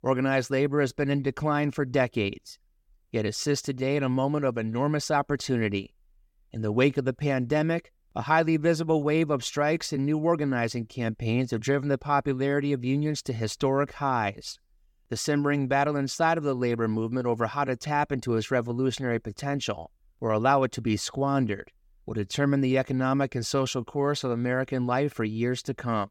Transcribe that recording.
Organized labor has been in decline for decades, yet it sits today in a moment of enormous opportunity. In the wake of the pandemic, a highly visible wave of strikes and new organizing campaigns have driven the popularity of unions to historic highs. The simmering battle inside of the labor movement over how to tap into its revolutionary potential, or allow it to be squandered, will determine the economic and social course of American life for years to